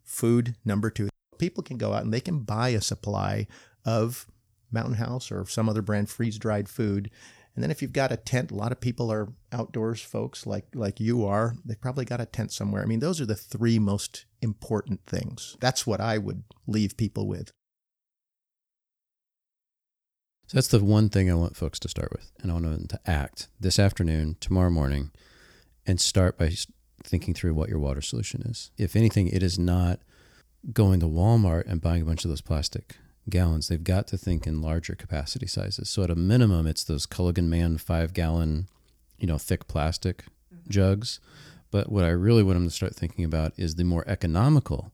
food, number two. People can go out and they can buy a supply of Mountain House or some other brand freeze dried food. And then if you've got a tent, a lot of people are outdoors folks like like you are, they've probably got a tent somewhere. I mean, those are the three most important things. That's what I would leave people with. So that's the one thing I want folks to start with. And I want them to act this afternoon, tomorrow morning, and start by thinking through what your water solution is. If anything, it is not. Going to Walmart and buying a bunch of those plastic gallons, they've got to think in larger capacity sizes. So, at a minimum, it's those Culligan Man five gallon, you know, thick plastic mm-hmm. jugs. But what I really want them to start thinking about is the more economical